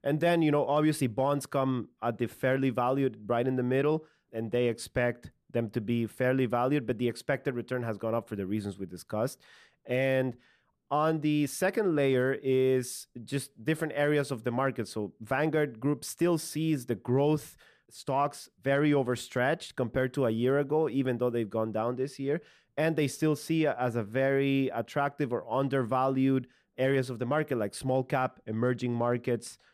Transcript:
And then, you know, obviously bonds come at the fairly valued right in the middle, and they expect them to be fairly valued but the expected return has gone up for the reasons we discussed and on the second layer is just different areas of the market so Vanguard group still sees the growth stocks very overstretched compared to a year ago even though they've gone down this year and they still see it as a very attractive or undervalued areas of the market like small cap emerging markets